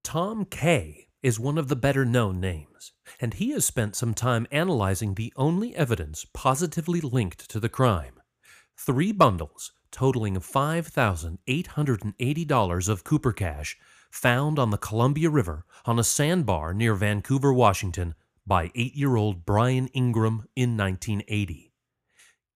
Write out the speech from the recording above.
Tom Kay is one of the better known names, and he has spent some time analyzing the only evidence positively linked to the crime three bundles, totaling $5,880 of Cooper cash. Found on the Columbia River on a sandbar near Vancouver, Washington, by eight year old Brian Ingram in 1980.